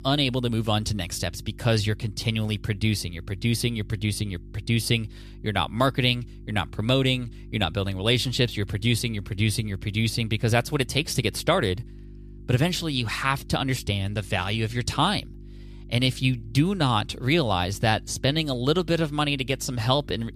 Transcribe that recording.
unable to move on to next steps because you're continually producing, you're producing, you're producing, you're producing, you're not marketing, you're not promoting, you're not building relationships, you're producing, you're producing, you're producing because that's what it takes to get started. But eventually you have to understand the value of your time. And if you do not realize that spending a little bit of money to get some help and